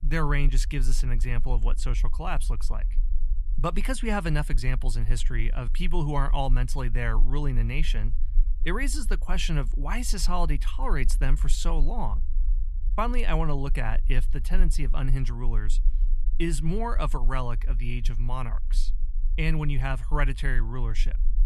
their reign just gives us an example of what social collapse looks like. But because we have enough examples in history of people who aren't all mentally there ruling a nation, it raises the question of why society tolerates them for so long. Finally, I want to look at if the tendency of unhinged rulers is more of a relic of the age of monarchs and when you have hereditary rulership